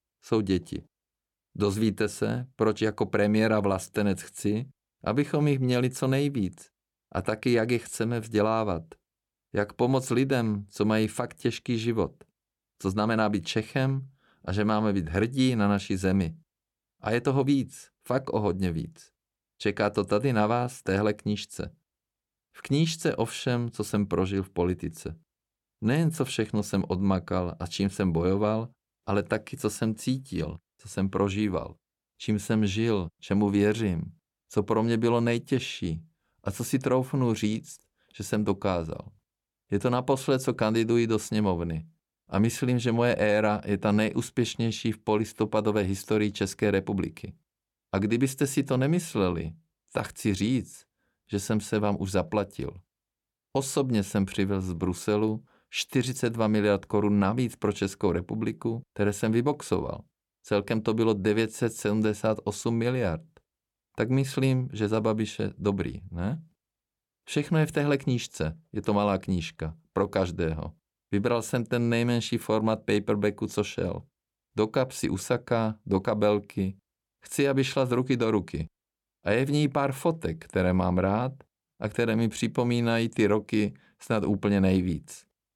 jsou děti. Dozvíte se, proč jako premiéra vlastenec chci, abychom jich měli co nejvíc a taky, jak je chceme vzdělávat. Jak pomoct lidem, co mají fakt těžký život. Co znamená být Čechem a že máme být hrdí na naší zemi. A je toho víc, fakt o hodně víc. Čeká to tady na vás téhle knížce. V knížce ovšem, co jsem prožil v politice. Nejen co všechno jsem odmakal a čím jsem bojoval, ale taky co jsem cítil co jsem prožíval, čím jsem žil, čemu věřím, co pro mě bylo nejtěžší a co si troufnu říct, že jsem dokázal. Je to naposled, co kandiduji do sněmovny. A myslím, že moje éra je ta nejúspěšnější v polistopadové historii České republiky. A kdybyste si to nemysleli, tak chci říct, že jsem se vám už zaplatil. Osobně jsem přivel z Bruselu 42 miliard korun navíc pro Českou republiku, které jsem vyboxoval celkem to bylo 978 miliard. Tak myslím, že za dobrý, ne? Všechno je v téhle knížce. Je to malá knížka. Pro každého. Vybral jsem ten nejmenší format paperbacku, co šel. Do kapsy usaka, do kabelky. Chci, aby šla z ruky do ruky. A je v ní pár fotek, které mám rád a které mi připomínají ty roky snad úplně nejvíc.